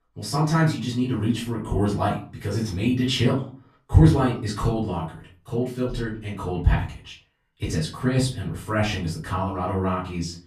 Well, sometimes you just need to reach for a Coors Light because it's made to chill. Coors Light is cold lagered, cold filtered, and cold packaged. It's as crisp and refreshing as the Colorado Rockies.